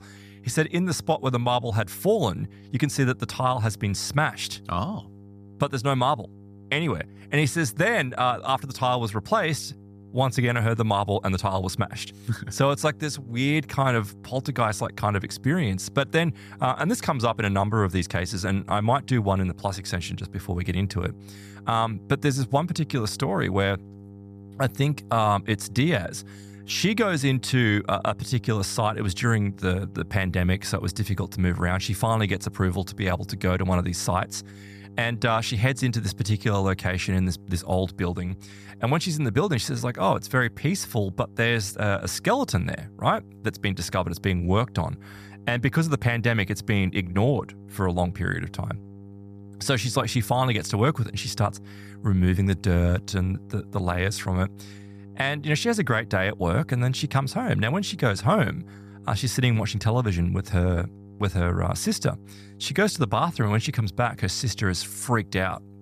He said in the spot where the marble had fallen, you can see that the tile has been smashed. Oh, but there's no marble anywhere. And he says then uh, after the tile was replaced. Once again, I heard the marble and the tile was smashed. So it's like this weird kind of poltergeist-like kind of experience. But then, uh, and this comes up in a number of these cases, and I might do one in the plus extension just before we get into it. Um, but there's this is one particular story where I think um, it's Diaz. She goes into a, a particular site. It was during the the pandemic, so it was difficult to move around. She finally gets approval to be able to go to one of these sites. And uh, she heads into this particular location in this, this old building. And when she's in the building, she says, like, oh, it's very peaceful, but there's a, a skeleton there, right? That's been discovered. It's being worked on. And because of the pandemic, it's been ignored for a long period of time. So she's like, she finally gets to work with it and she starts removing the dirt and the, the layers from it. And, you know, she has a great day at work and then she comes home. Now, when she goes home, uh, she's sitting watching television with her with her uh, sister she goes to the bathroom and when she comes back her sister is freaked out